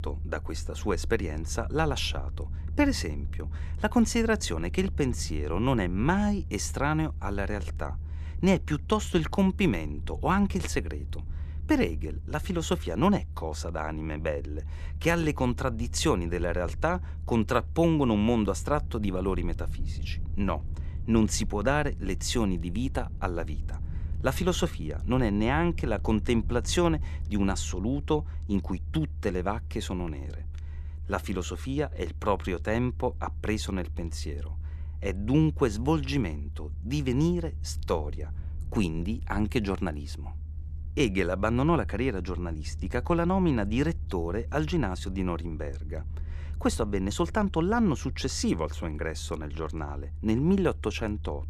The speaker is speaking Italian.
da questa sua esperienza l'ha lasciato. Per esempio, la considerazione che il pensiero non è mai estraneo alla realtà, né è piuttosto il compimento o anche il segreto. Per Hegel, la filosofia non è cosa da anime belle, che alle contraddizioni della realtà contrappongono un mondo astratto di valori metafisici. No, non si può dare lezioni di vita alla vita. La filosofia non è neanche la contemplazione di un assoluto in cui tutte le vacche sono nere. La filosofia è il proprio tempo appreso nel pensiero, è dunque svolgimento, divenire storia, quindi anche giornalismo. Hegel abbandonò la carriera giornalistica con la nomina di rettore al Ginasio di Norimberga. Questo avvenne soltanto l'anno successivo al suo ingresso nel giornale, nel